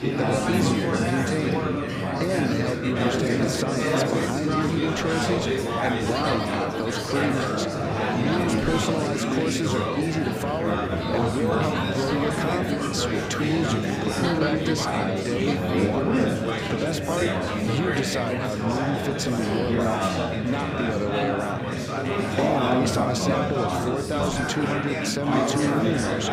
that are easier to maintain. And they help you understand the science behind your eating choices and why you have those cravings. Noom's personalized courses are easy to follow and will help grow your confidence with tools you can put into practice on day one. The best part you decide how Noom fits into your life. Not the other way around. And based on a sample of